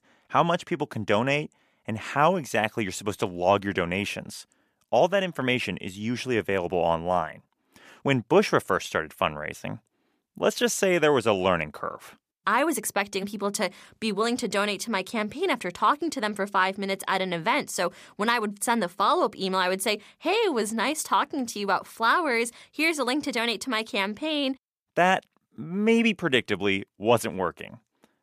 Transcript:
How much people can donate, and how exactly you're supposed to log your donations. All that information is usually available online. When Bushra first started fundraising, let's just say there was a learning curve. I was expecting people to be willing to donate to my campaign after talking to them for five minutes at an event. So when I would send the follow up email, I would say, hey, it was nice talking to you about flowers. Here's a link to donate to my campaign. That, maybe predictably, wasn't working.